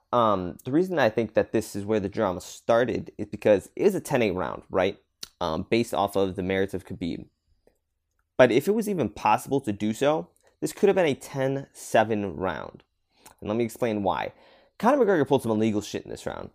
um, the reason i think that this is where the drama started is because it is a 10-8 round right um, based off of the merits of kabib but if it was even possible to do so this could have been a 10-7 round and let me explain why connor mcgregor pulled some illegal shit in this round